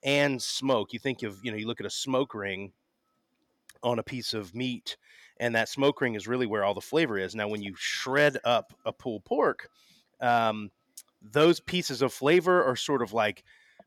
and smoke. You think of you know you look at a smoke ring on a piece of meat, and that smoke ring is really where all the flavor is. Now, when you shred up a pulled pork, um, those pieces of flavor are sort of like